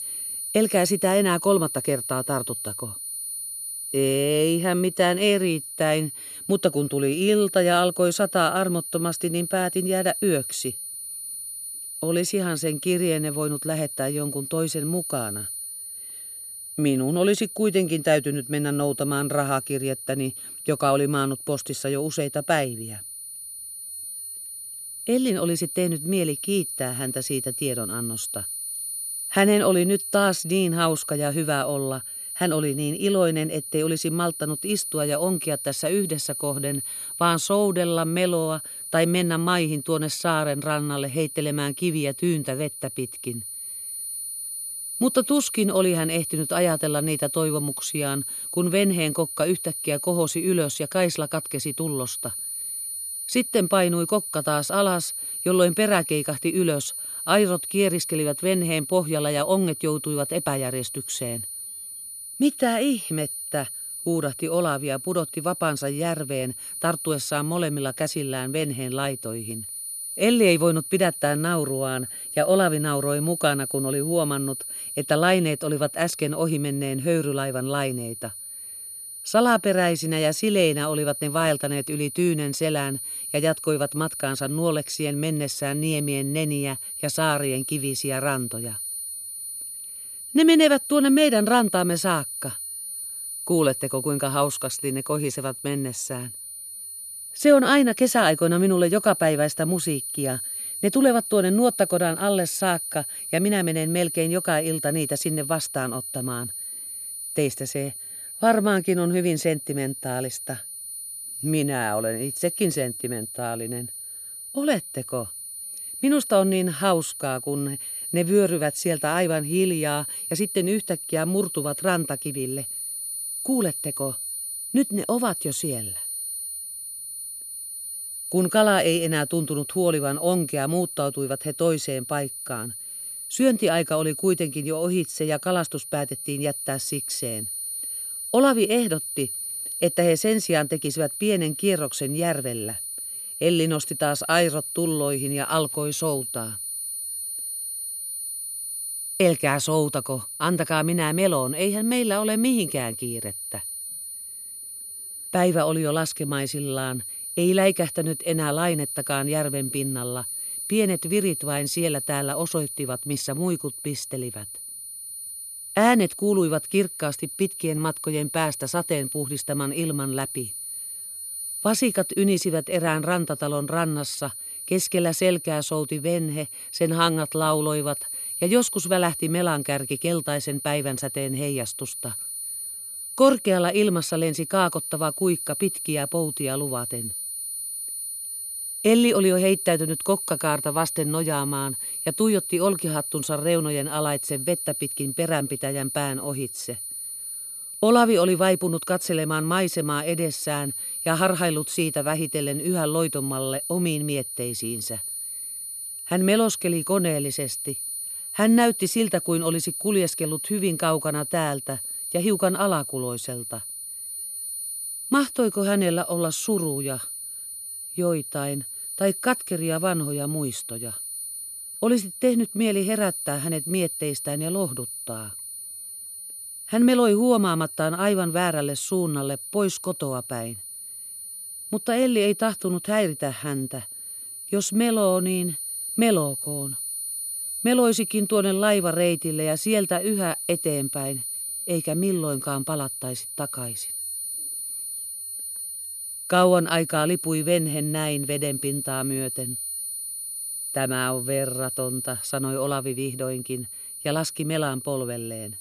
elkää sitä enää kolmatta kertaa tartuttako? Ei hän mitään erittäin, mutta kun tuli ilta ja alkoi sataa armottomasti, niin päätin jäädä yöksi. Olisihan sen kirjeenne voinut lähettää jonkun toisen mukana. Minun olisi kuitenkin täytynyt mennä noutamaan rahakirjettäni, joka oli maannut postissa jo useita päiviä. Ellin olisi tehnyt mieli kiittää häntä siitä tiedonannosta. Hänen oli nyt taas niin hauska ja hyvä olla, hän oli niin iloinen, ettei olisi malttanut istua ja onkia tässä yhdessä kohden, vaan soudella meloa tai mennä maihin tuonne saaren rannalle heittelemään kiviä tyyntä vettä pitkin. Mutta tuskin oli hän ehtinyt ajatella niitä toivomuksiaan, kun venheen kokka yhtäkkiä kohosi ylös ja kaisla katkesi tullosta. Sitten painui kokka taas alas, jolloin perä keikahti ylös, airot kieriskelivät venheen pohjalla ja onget joutuivat epäjärjestykseen. Mitä ihmettä, huudahti Olavi ja pudotti vapaansa järveen, tarttuessaan molemmilla käsillään venheen laitoihin. Elli ei voinut pidättää nauruaan ja Olavi nauroi mukana, kun oli huomannut, että laineet olivat äsken ohimenneen höyrylaivan laineita. Salaperäisinä ja sileinä olivat ne vaeltaneet yli tyynen selän ja jatkoivat matkaansa nuoleksien mennessään niemien neniä ja saarien kivisiä rantoja. Ne menevät tuonne meidän rantaamme saakka. Kuuletteko, kuinka hauskasti ne kohisevat mennessään? Se on aina kesäaikoina minulle jokapäiväistä musiikkia. Ne tulevat tuonne nuottakodan alle saakka, ja minä menen melkein joka ilta niitä sinne vastaan ottamaan. Teistä se varmaankin on hyvin sentimentaalista. Minä olen itsekin sentimentaalinen. Oletteko? Minusta on niin hauskaa, kun ne vyöryvät sieltä aivan hiljaa ja sitten yhtäkkiä murtuvat rantakiville. Kuuletteko, nyt ne ovat jo siellä. Kun kala ei enää tuntunut huolivan onkea, muuttautuivat he toiseen paikkaan, syönti aika oli kuitenkin jo ohitse ja kalastus päätettiin jättää sikseen. Olavi ehdotti, että he sen sijaan tekisivät pienen kierroksen järvellä. Elli nosti taas airot tulloihin ja alkoi soutaa. Elkää soutako, antakaa minä meloon, eihän meillä ole mihinkään kiirettä. Päivä oli jo laskemaisillaan, ei läikähtänyt enää lainettakaan järven pinnalla. Pienet virit vain siellä täällä osoittivat, missä muikut pistelivät. Äänet kuuluivat kirkkaasti pitkien matkojen päästä sateen puhdistaman ilman läpi. Vasikat ynisivät erään rantatalon rannassa, keskellä selkää souti venhe, sen hangat lauloivat, ja joskus välähti melankärki keltaisen päivän säteen heijastusta. Korkealla ilmassa lensi kaakottava kuikka pitkiä poutia luvaten. Elli oli jo heittäytynyt kokkakaarta vasten nojaamaan ja tuijotti olkihattunsa reunojen alaitse vettä pitkin peränpitäjän pään ohitse. Olavi oli vaipunut katselemaan maisemaa edessään ja harhaillut siitä vähitellen yhä loitommalle omiin mietteisiinsä. Hän meloskeli koneellisesti. Hän näytti siltä kuin olisi kuljeskellut hyvin kaukana täältä ja hiukan alakuloiselta. Mahtoiko hänellä olla suruja, joitain tai katkeria vanhoja muistoja? Olisit tehnyt mieli herättää hänet mietteistään ja lohduttaa. Hän meloi huomaamattaan aivan väärälle suunnalle pois kotoa päin. Mutta Elli ei tahtunut häiritä häntä. Jos melo niin melokoon. Meloisikin tuonne laiva reitille ja sieltä yhä eteenpäin, eikä milloinkaan palattaisi takaisin. Kauan aikaa lipui venhen näin vedenpintaa myöten. Tämä on verratonta, sanoi Olavi vihdoinkin ja laski melan polvelleen.